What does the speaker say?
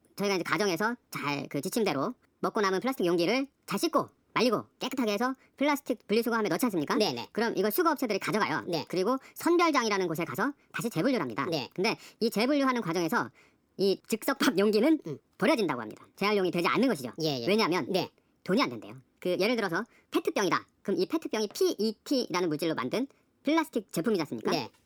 저희가 이제 가정에서 잘그 지침대로 먹고 남은 플라스틱 용기를 잘 씻고 말리고 깨끗하게 해서 플라스틱 분리수거함에 넣지 않습니까? 네, 네. 그럼 이걸 수거 업체들이 가져가요. 네. 그리고 선별장이라는 곳에 가서 다시 재분류를 합니다. 네. 근데 이 재분류하는 과정에서 이 즉석밥 용기는 음. 버려진다고 합니다. 재활용이 되지 않는 것이죠. 예, 예. 왜냐하면 네. 돈이 안 된대요. 그 예를 들어서 페트병이다. 그럼 이 페트병이 PET라는 물질로 만든 플라스틱 제품이 지않습니까 네.